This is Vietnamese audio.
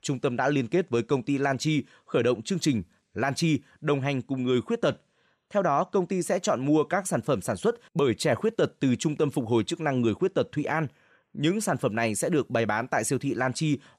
Trung tâm đã liên kết với công ty Lan Chi khởi động chương trình Lan Chi đồng hành cùng người khuyết tật. Theo đó, công ty sẽ chọn mua các sản phẩm sản xuất bởi trẻ khuyết tật từ trung tâm phục hồi chức năng người khuyết tật Thụy An. Những sản phẩm này sẽ được bày bán tại siêu thị Lan Chi